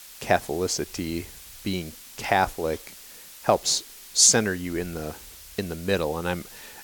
Catholicity, being Catholic, helps center you in the in the middle? And I'm,